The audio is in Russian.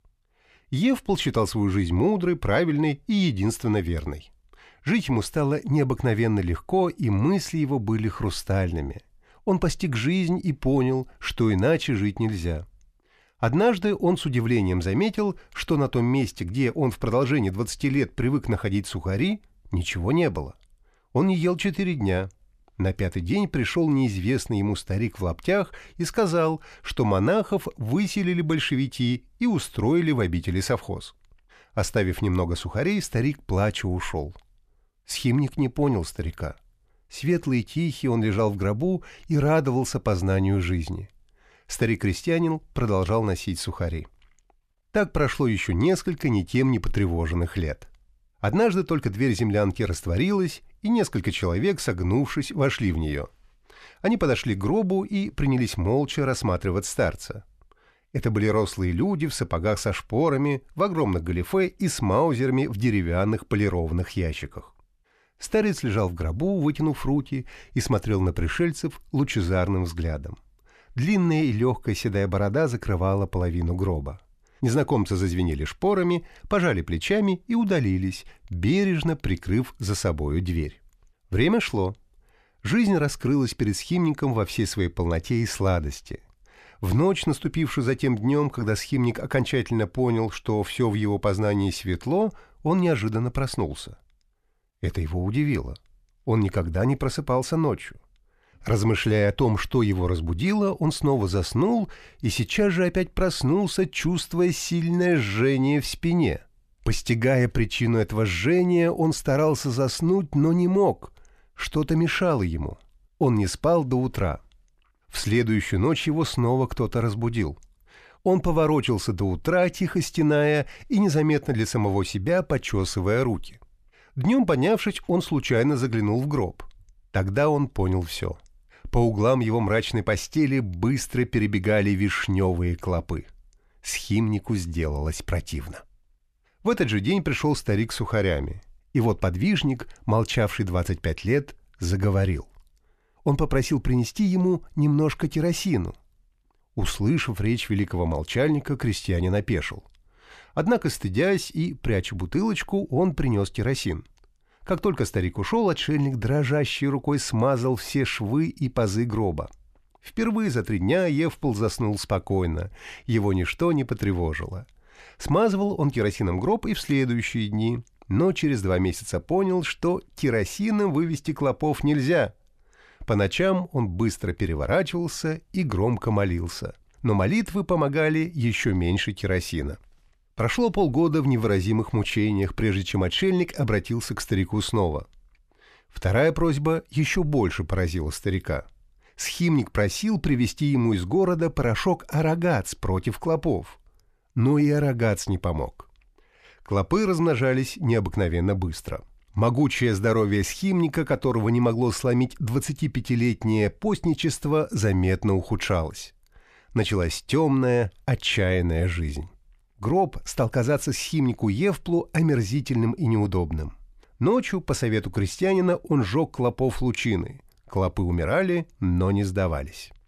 Евпл считал свою жизнь мудрой, правильной и единственно верной. Жить ему стало необыкновенно легко, и мысли его были хрустальными. Он постиг жизнь и понял, что иначе жить нельзя. Однажды он с удивлением заметил, что на том месте, где он в продолжении 20 лет привык находить сухари, ничего не было. Он не ел четыре дня. На пятый день пришел неизвестный ему старик в лаптях и сказал, что монахов выселили большевики и устроили в обители совхоз. Оставив немного сухарей, старик плача ушел. Схимник не понял старика. Светлый и тихий он лежал в гробу и радовался познанию жизни старик-крестьянин продолжал носить сухари. Так прошло еще несколько никем не потревоженных лет. Однажды только дверь землянки растворилась, и несколько человек, согнувшись, вошли в нее. Они подошли к гробу и принялись молча рассматривать старца. Это были рослые люди в сапогах со шпорами, в огромных галифе и с маузерами в деревянных полированных ящиках. Старец лежал в гробу, вытянув руки, и смотрел на пришельцев лучезарным взглядом. Длинная и легкая седая борода закрывала половину гроба. Незнакомцы зазвенели шпорами, пожали плечами и удалились, бережно прикрыв за собою дверь. Время шло. Жизнь раскрылась перед схимником во всей своей полноте и сладости. В ночь, наступившую за тем днем, когда схимник окончательно понял, что все в его познании светло, он неожиданно проснулся. Это его удивило. Он никогда не просыпался ночью. Размышляя о том, что его разбудило, он снова заснул и сейчас же опять проснулся, чувствуя сильное жжение в спине. Постигая причину этого жжения, он старался заснуть, но не мог. Что-то мешало ему. Он не спал до утра. В следующую ночь его снова кто-то разбудил. Он поворочился до утра, тихо стеная и незаметно для самого себя почесывая руки. Днем поднявшись, он случайно заглянул в гроб. Тогда он понял все по углам его мрачной постели быстро перебегали вишневые клопы. Схимнику сделалось противно. В этот же день пришел старик с сухарями, и вот подвижник, молчавший 25 лет, заговорил. Он попросил принести ему немножко керосину. Услышав речь великого молчальника, крестьянин опешил. Однако, стыдясь и пряча бутылочку, он принес керосин — как только старик ушел, отшельник дрожащей рукой смазал все швы и пазы гроба. Впервые за три дня Евпол заснул спокойно. Его ничто не потревожило. Смазывал он керосином гроб и в следующие дни. Но через два месяца понял, что керосином вывести клопов нельзя. По ночам он быстро переворачивался и громко молился. Но молитвы помогали еще меньше керосина. Прошло полгода в невыразимых мучениях, прежде чем отшельник обратился к старику снова. Вторая просьба еще больше поразила старика схимник просил привезти ему из города порошок арогац против клопов. Но и арогац не помог. Клопы размножались необыкновенно быстро. Могучее здоровье схимника, которого не могло сломить 25-летнее постничество, заметно ухудшалось. Началась темная отчаянная жизнь. Гроб стал казаться схимнику Евплу омерзительным и неудобным. Ночью, по совету крестьянина, он сжег клопов лучины. Клопы умирали, но не